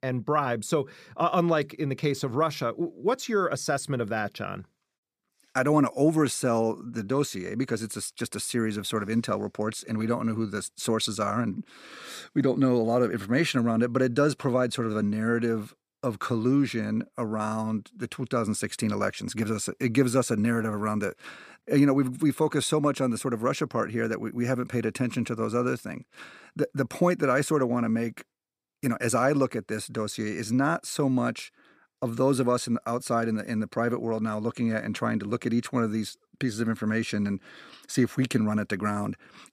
and bribes. So, uh, unlike in the case of Russia, what's your assessment of that, John? I don't want to oversell the dossier because it's a, just a series of sort of intel reports, and we don't know who the sources are, and we don't know a lot of information around it. But it does provide sort of a narrative of collusion around the 2016 elections it gives us, it gives us a narrative around that you know we've, we focus so much on the sort of russia part here that we, we haven't paid attention to those other things the the point that i sort of want to make you know as i look at this dossier is not so much of those of us in the outside in the in the private world now looking at and trying to look at each one of these pieces of information and see if we can run it to ground